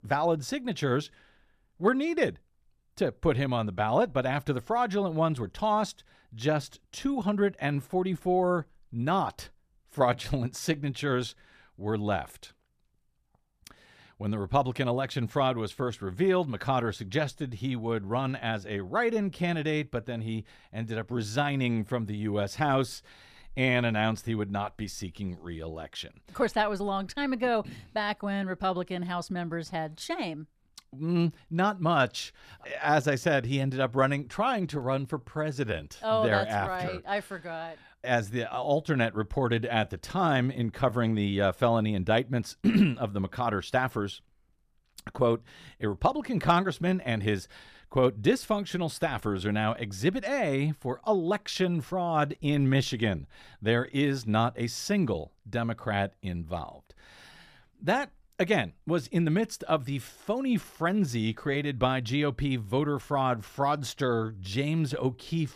valid signatures were needed to put him on the ballot. But after the fraudulent ones were tossed, just 244 not fraudulent signatures were left. When the Republican election fraud was first revealed, McCotter suggested he would run as a write in candidate, but then he ended up resigning from the U.S. House and announced he would not be seeking re election. Of course, that was a long time ago, back when Republican House members had shame. Not much. As I said, he ended up running, trying to run for president. Oh, thereafter. that's right. I forgot. As the alternate reported at the time in covering the uh, felony indictments of the McCotter staffers, quote, a Republican congressman and his, quote, dysfunctional staffers are now exhibit A for election fraud in Michigan. There is not a single Democrat involved. That. Again, was in the midst of the phony frenzy created by GOP voter fraud fraudster James